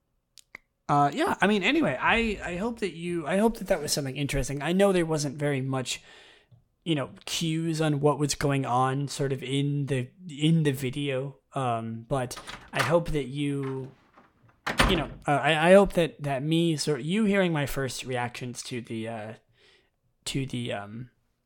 Uh yeah, I mean anyway, I I hope that you I hope that that was something interesting. I know there wasn't very much you know cues on what was going on sort of in the in the video um but i hope that you you know uh, i i hope that that me sort you hearing my first reactions to the uh to the um